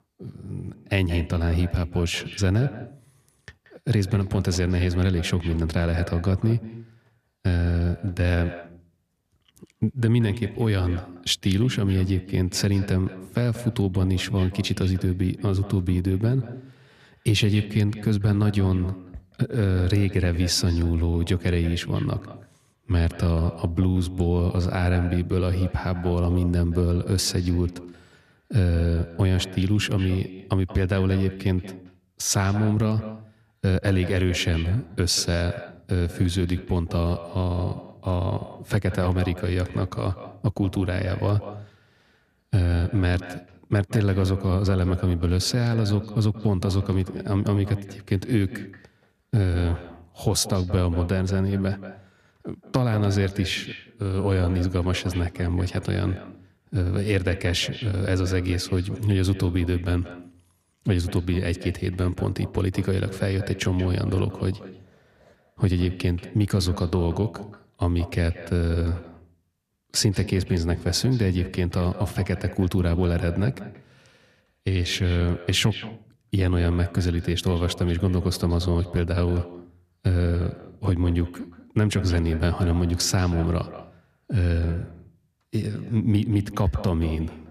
enyhén talán hip zene. Részben pont ezért nehéz, mert elég sok mindent rá lehet aggatni, de, de mindenképp olyan stílus, ami egyébként szerintem felfutóban is van kicsit az, időbbi, az utóbbi időben, és egyébként közben nagyon régre visszanyúló gyökerei is vannak, mert a bluesból, az R&B-ből, a hip-hopból, a mindenből összegyúrt olyan stílus, ami, ami például egyébként számomra elég erősen összefűződik pont a, a fekete amerikaiaknak a, a kultúrájával, mert mert tényleg azok az elemek, amiből összeáll, azok, azok pont azok, amit, amiket egyébként ők ö, hoztak be a modern zenébe. Talán azért is ö, olyan izgalmas ez nekem, vagy hát olyan ö, érdekes ö, ez az egész, hogy, hogy az utóbbi időben, vagy az utóbbi egy-két hétben pont így politikailag feljött egy csomó olyan dolog, hogy, hogy egyébként mik azok a dolgok, amiket ö, szinte pénznek veszünk, de egyébként a, a, fekete kultúrából erednek. És, és sok ilyen olyan megközelítést olvastam, és gondolkoztam azon, hogy például, hogy mondjuk nem csak zenében, hanem mondjuk számomra mit kaptam én